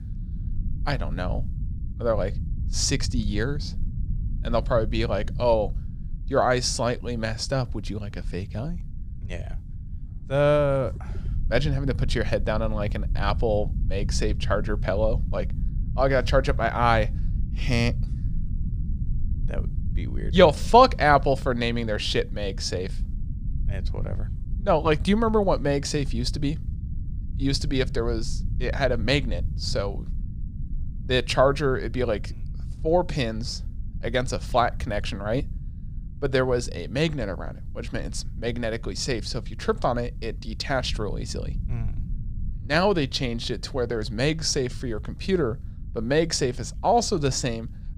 I don't know. They're like sixty years, and they'll probably be like, "Oh, your eye's slightly messed up. Would you like a fake eye?" Yeah. The imagine having to put your head down on like an Apple MagSafe charger pillow. Like, oh, I gotta charge up my eye. That would be weird. Yo, fuck Apple for naming their shit safe. It's whatever. No, like, do you remember what MagSafe used to be? It Used to be if there was, it had a magnet. So. The charger, it'd be like four pins against a flat connection, right? But there was a magnet around it, which meant it's magnetically safe. So if you tripped on it, it detached real easily. Mm. Now they changed it to where there's MagSafe for your computer, but MagSafe is also the same